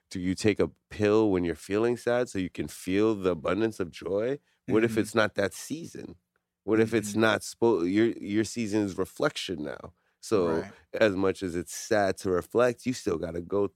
do you take a pill when you're feeling sad so you can feel the abundance of joy mm-hmm. what if it's not that season what mm-hmm. if it's not spo- your, your season is reflection now so right. as much as it's sad to reflect, you still gotta go